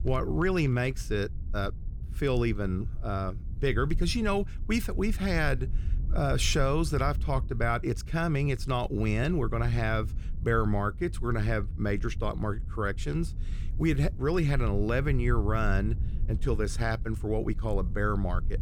what really makes it uh, feel even uh, bigger, because you know we've we've had. Uh, shows that i've talked about it's coming it's not when we're going to have bear markets we're going to have major stock market corrections we had ha- really had an 11 year run until this happened for what we call a bear market